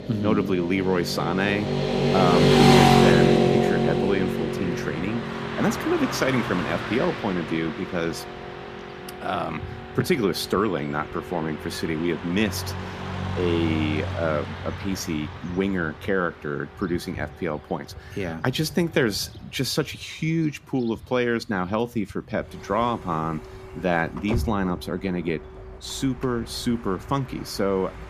notably Leroy Sane, um, who has been pictured heavily in full team training. And that's kind of exciting from an FPL point of view because, um, particularly Sterling not performing for City, we have missed. A, a a pacey winger character producing FPL points. Yeah. I just think there's just such a huge pool of players now healthy for Pep to draw upon that these lineups are going to get super, super funky. So